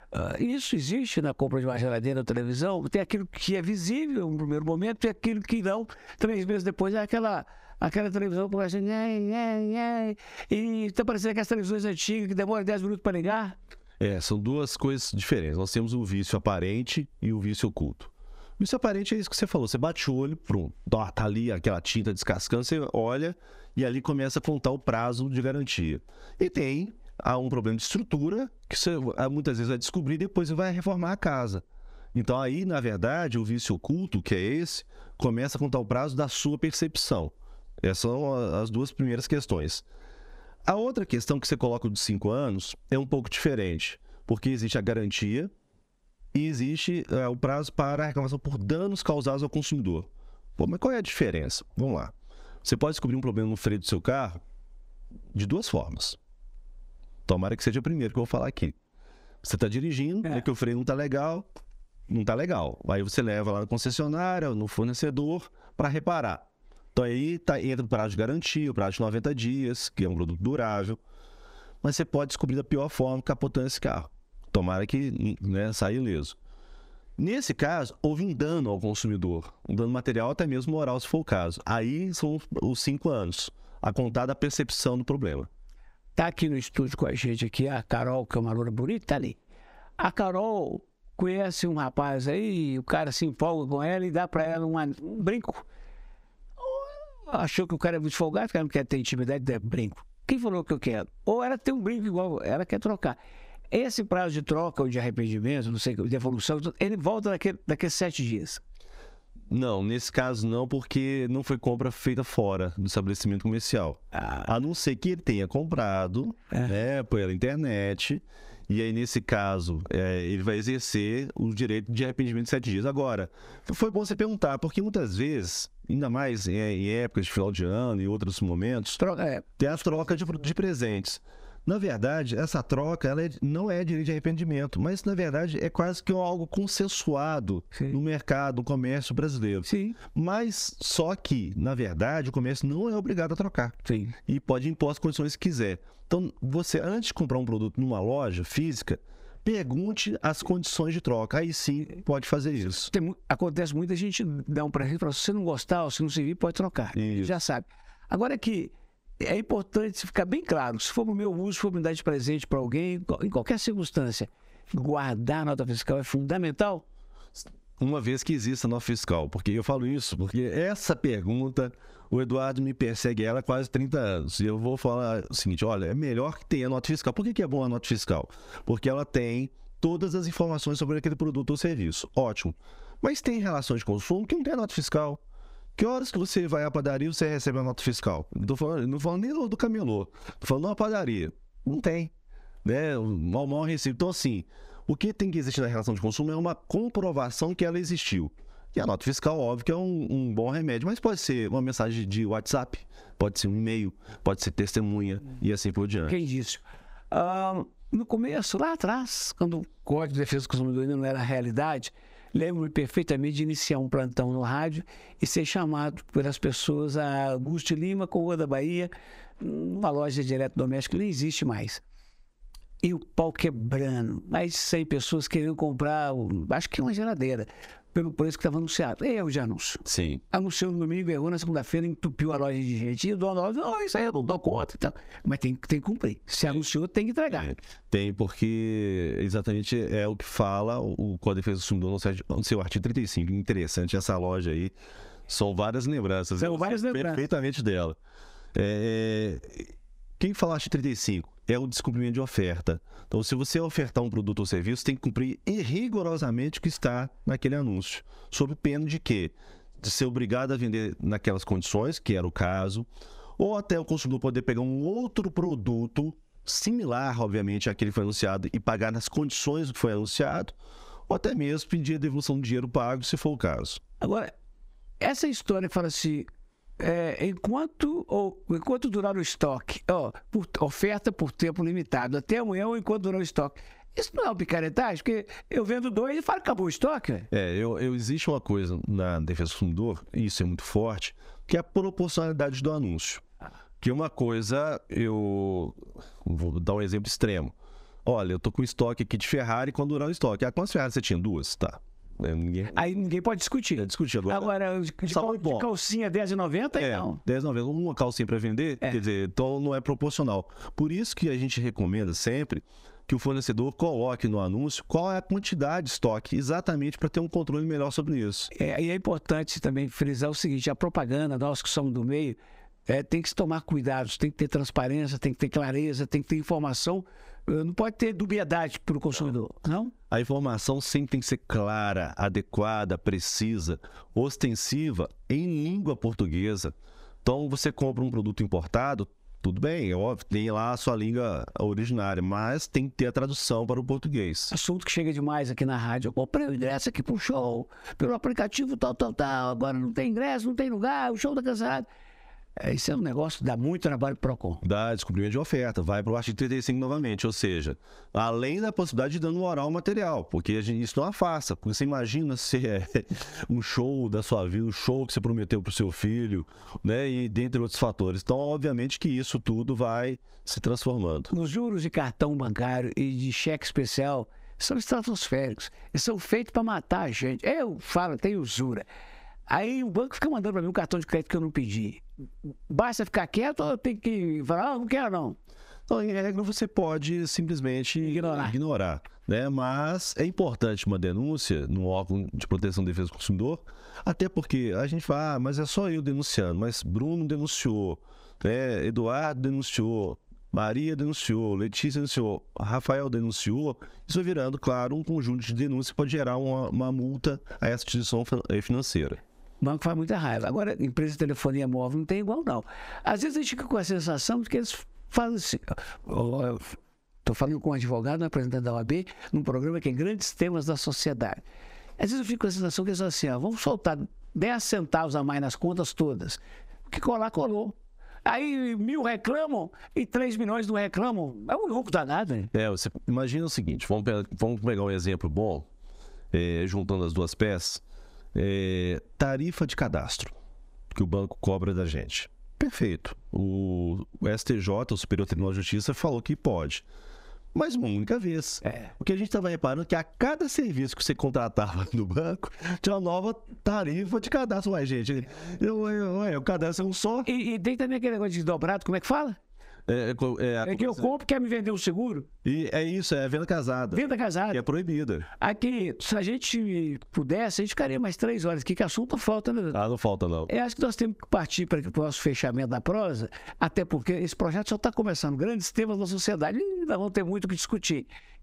isso existe na compra de uma geladeira, na televisão. Tem aquilo que é visível no primeiro momento e aquilo que não, três meses depois é aquela Aquela televisão por ser... E tá então, parecendo aquelas televisões antigas que demora 10 minutos para ligar. É, são duas coisas diferentes. Nós temos o um vício aparente e o um vício oculto. O vício aparente é isso que você falou. Você bate o olho, pronto. Tá ali aquela tinta descascando, você olha e ali começa a contar o prazo de garantia. E tem há um problema de estrutura, que você muitas vezes vai descobrir depois vai reformar a casa. Então aí, na verdade, o vício oculto, que é esse, começa a contar o prazo da sua percepção. Essas são as duas primeiras questões. A outra questão que você coloca de cinco anos é um pouco diferente, porque existe a garantia e existe é, o prazo para a reclamação por danos causados ao consumidor. Pô, mas qual é a diferença? Vamos lá. Você pode descobrir um problema no freio do seu carro de duas formas. Tomara que seja a primeira que eu vou falar aqui. Você está dirigindo, é. é que o freio não está legal, não está legal. Aí você leva lá no concessionário, no fornecedor para reparar. Aí tá, entra no prazo de garantia, o prazo de 90 dias, que é um produto durável. Mas você pode descobrir da pior forma capotando esse carro. Tomara que né, sair ileso. Nesse caso, houve um dano ao consumidor, um dano material, até mesmo moral, se for o caso. Aí são os cinco anos, a contar da percepção do problema. Está aqui no estúdio com a gente, aqui, a Carol, que é uma loura bonita, ali. A Carol conhece um rapaz aí, o cara se empolga com ela e dá para ela um brinco. Achou que o cara é muito folgado, o cara não quer ter intimidade, de brinco. Quem falou que eu quero? Ou ela tem um brinco igual, ela quer trocar. Esse prazo de troca ou de arrependimento, não sei, de evolução, ele volta daqui naquele, sete dias? Não, nesse caso não, porque não foi compra feita fora do estabelecimento comercial. Ah. A não ser que ele tenha comprado ah. né, pela internet. E aí, nesse caso, é, ele vai exercer o direito de arrependimento de sete dias agora. Foi bom você perguntar, porque muitas vezes. Ainda mais em épocas de final de ano e outros momentos, troca, é. tem as trocas de, de presentes. Na verdade, essa troca ela é, não é direito de arrependimento, mas na verdade é quase que algo consensuado Sim. no mercado, no comércio brasileiro. Sim. Mas só que, na verdade, o comércio não é obrigado a trocar. Sim. E pode impor as condições que quiser. Então, você, antes de comprar um produto numa loja física. Pergunte as condições de troca. e sim pode fazer isso. Tem, acontece, muita gente dá um presente para você. não gostar ou se não servir, pode trocar. E já sabe. Agora é que é importante ficar bem claro: se for o meu uso, se for me dar de presente para alguém, em qualquer circunstância, guardar a nota fiscal é fundamental? Uma vez que exista a nota fiscal. Porque eu falo isso, porque essa pergunta o Eduardo me persegue ela há quase 30 anos. E eu vou falar o seguinte: olha, é melhor que tenha nota fiscal. Por que, que é bom a nota fiscal? Porque ela tem todas as informações sobre aquele produto ou serviço. Ótimo. Mas tem relação de consumo que não tem a nota fiscal. Que horas que você vai à padaria você recebe a nota fiscal? Falando, não estou falando nem do camelô. Estou falando de uma padaria. Não tem. O é, mal, mal recebe. Então, assim, o que tem que existir na relação de consumo é uma comprovação que ela existiu. E a nota fiscal, óbvio, que é um, um bom remédio. Mas pode ser uma mensagem de WhatsApp, pode ser um e-mail, pode ser testemunha e assim por diante. Quem disse? Um... No começo, lá atrás, quando o Código de Defesa do Consumo do não era realidade, lembro-me perfeitamente de iniciar um plantão no rádio e ser chamado pelas pessoas a Augusto Lima, com o da Bahia, uma loja de eletrodoméstico que nem existe mais. E o pau quebrando, mais de pessoas querendo comprar, acho que uma geladeira, pelo preço que estava anunciado. É o de anúncio. Sim. Anunciou no domingo, errou na segunda-feira, entupiu a loja de o dono loja, disse, oh, isso aí eu não dou conta e então, Mas tem, tem que cumprir. Se anunciou, tem que entregar. Tem, porque exatamente é o que fala o Código de Defesa do Consumidor no seu artigo 35. Interessante essa loja aí. São várias lembranças. São várias Eu lembranças. Perfeitamente dela. É... Quem fala artigo 35? É o descumprimento de oferta. Então, se você ofertar um produto ou serviço, tem que cumprir rigorosamente o que está naquele anúncio. Sob pena de quê? De ser obrigado a vender naquelas condições, que era o caso, ou até o consumidor poder pegar um outro produto. Similar, obviamente, àquele foi anunciado e pagar nas condições que foi anunciado, ou até mesmo pedir a devolução de dinheiro pago, se for o caso. Agora, essa história fala assim: é, enquanto, ou, enquanto durar o estoque, ó, por, oferta por tempo limitado, até amanhã, ou enquanto durar o estoque. Isso não é um picaretagem, porque eu vendo dois e fala que acabou o estoque. É, eu, eu existe uma coisa na Defesa do Fundador, e isso é muito forte, que é a proporcionalidade do anúncio. Que uma coisa eu. Vou dar um exemplo extremo. Olha, eu tô com estoque aqui de Ferrari. Quando durar o estoque. com ah, quantas Ferrari você tinha? Duas? Tá. Eu, ninguém... Aí ninguém pode discutir. É, discutir agora. agora de qual calcinha R$10,90? É, então. É, R$10,90. Uma calcinha para vender? É. Quer dizer, então não é proporcional. Por isso que a gente recomenda sempre que o fornecedor coloque no anúncio qual é a quantidade de estoque, exatamente para ter um controle melhor sobre isso. É, e é importante também frisar o seguinte: a propaganda, nós que somos do meio. É, tem que se tomar cuidado, tem que ter transparência, tem que ter clareza, tem que ter informação. Não pode ter dubiedade para o consumidor, não. não? A informação sempre tem que ser clara, adequada, precisa, ostensiva, em língua portuguesa. Então, você compra um produto importado, tudo bem, é óbvio, tem lá a sua língua originária, mas tem que ter a tradução para o português. Assunto que chega demais aqui na rádio. Eu comprei o ingresso aqui para o show, pelo aplicativo, tal, tal, tal. Agora não tem ingresso, não tem lugar, o show está cansado. Esse é um negócio que dá muito trabalho para o PROCON. Dá descobrimento de oferta, vai para o artigo 35 novamente, ou seja, além da possibilidade de dando moral material, porque a gente, isso não afasta. Você imagina se é um show da sua vida, um show que você prometeu para o seu filho, né? E dentre outros fatores. Então, obviamente que isso tudo vai se transformando. Os juros de cartão bancário e de cheque especial são estratosféricos. Eles são feitos para matar a gente. Eu falo, tem usura. Aí o banco fica mandando para mim um cartão de crédito que eu não pedi basta ficar quieto ou tem que falar eu não quero não então, em regra você pode simplesmente ignorar. ignorar né mas é importante uma denúncia no órgão de proteção e defesa do consumidor até porque a gente fala ah, mas é só eu denunciando mas Bruno denunciou né? Eduardo denunciou Maria denunciou Letícia denunciou Rafael denunciou isso virando claro um conjunto de denúncias pode gerar uma, uma multa a essa instituição financeira Banco faz muita raiva. Agora, empresa de telefonia móvel não tem igual, não. Às vezes a gente fica com a sensação de que eles fazem assim. Oh, Estou falando com um advogado, um é apresentante da OAB, num programa que é grandes temas da sociedade. Às vezes eu fico com a sensação de que eles falam assim: oh, vamos soltar 10 centavos a mais nas contas todas, que colar colou. Aí mil reclamam e 3 milhões não reclamam. É um louco danado, hein? É, imagina o seguinte: vamos pegar, vamos pegar um exemplo bom, eh, juntando as duas peças. É tarifa de cadastro que o banco cobra da gente, perfeito. O STJ, o Superior Tribunal de Justiça, falou que pode, mas uma única vez. É o que a gente tava reparando que a cada serviço que você contratava no banco tinha uma nova tarifa de cadastro. A gente, eu, eu, eu, eu cadastro é um só e, e tem também aquele negócio de dobrado. Como é que fala? É, é, é, a... é que eu compro quer me vender um seguro. E é isso, é a venda casada. Venda casada. Que é proibida. Aqui, se a gente pudesse, a gente ficaria mais três horas. Que que assunto falta, né? Ah, não falta não. É acho que nós temos que partir para o nosso fechamento da prosa, até porque esse projeto só está começando. Grandes temas da sociedade, e ainda vamos ter muito o que discutir.